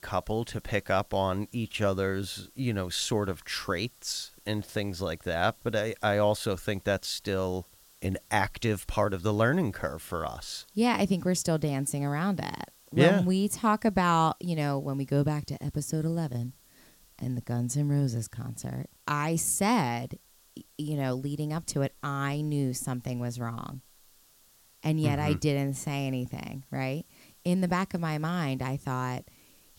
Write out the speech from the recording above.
couple to pick up on each other's, you know, sort of traits and things like that. But I, I also think that's still an active part of the learning curve for us. Yeah. I think we're still dancing around that. When yeah. we talk about, you know, when we go back to episode 11 and the Guns N' Roses concert, I said, you know, leading up to it, I knew something was wrong. And yet, mm-hmm. I didn't say anything, right? In the back of my mind, I thought,